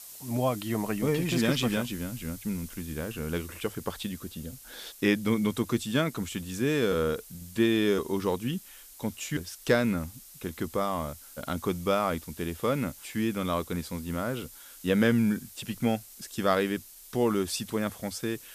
moi, Guillaume Rayou, ouais, j'y viens, j'y viens, j'y viens, j'y viens. Tu me donnes plus usages. L'agriculture fait partie du quotidien. Et dans au quotidien, comme je te disais, euh, dès aujourd'hui, quand tu euh, scannes. Quelque part, un code barre avec ton téléphone, tu es dans la reconnaissance d'image. Il y a même, typiquement, ce qui va arriver pour le citoyen français